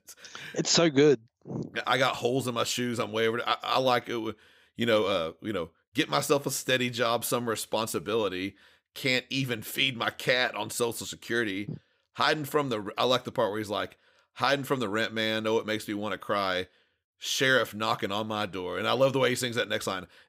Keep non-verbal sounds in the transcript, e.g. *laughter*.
*laughs* it's so good. I got holes in my shoes. I'm way over. I, I like it. You know. Uh. You know. Get myself a steady job, some responsibility. Can't even feed my cat on social security. Hiding from the. I like the part where he's like hiding from the rent man. Oh, it makes me want to cry. Sheriff knocking on my door, and I love the way he sings that next line.